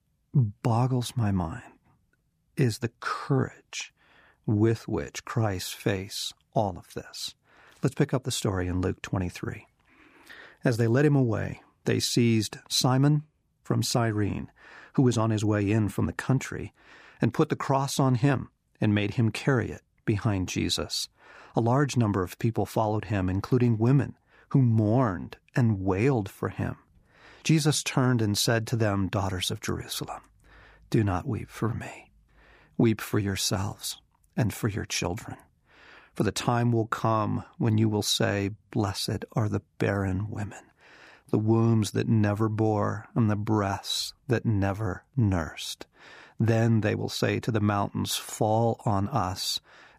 boggles my mind is the courage with which Christ faced all of this. Let's pick up the story in Luke 23. As they led him away, they seized Simon from Cyrene, who was on his way in from the country and put the cross on him. And made him carry it behind Jesus. A large number of people followed him, including women, who mourned and wailed for him. Jesus turned and said to them, Daughters of Jerusalem, do not weep for me. Weep for yourselves and for your children. For the time will come when you will say, Blessed are the barren women, the wombs that never bore, and the breasts that never nursed. Then they will say to the mountains, Fall on us,